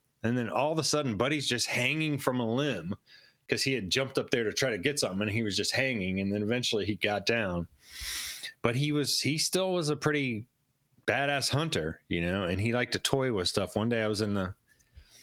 and then all of a sudden buddy's just hanging from a limb because he had jumped up there to try to get something and he was just hanging. And then eventually he got down. But he was, he still was a pretty badass hunter, you know, and he liked to toy with stuff. One day I was in the,